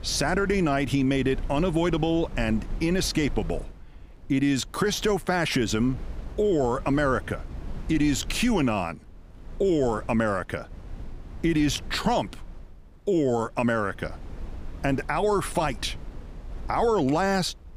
Saturday night, he made it unavoidable and inescapable. It is Christo fascism. Or America. It is QAnon or America. It is Trump or America. And our fight, our last